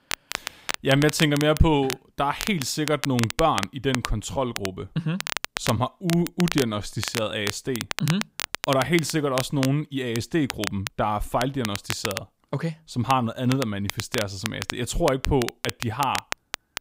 Jamen jeg tænker mere på, der er helt sikkert nogle børn i den kontrolgruppe, mm-hmm. som har u- udiagnostiseret ASD. Mm-hmm. Og der er helt sikkert også nogen i ASD-gruppen, der er fejldiagnostiseret. Okay. Som har noget andet der manifestere sig som ASD. Jeg tror ikke på, at de har